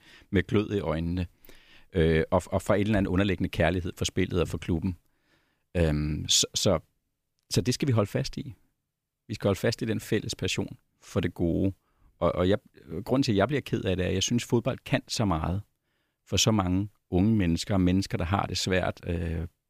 med glød i øjnene øh, og, og fra et eller andet underliggende kærlighed for spillet og for klubben. Øh, så, så så det skal vi holde fast i. Vi skal holde fast i den fælles passion for det gode. Og, og grund til at jeg bliver ked af det er, at jeg synes at fodbold kan så meget for så mange unge mennesker, mennesker der har det svært øh,